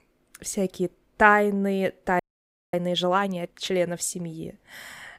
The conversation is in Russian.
всякие. Тайные-тайные желания членов семьи.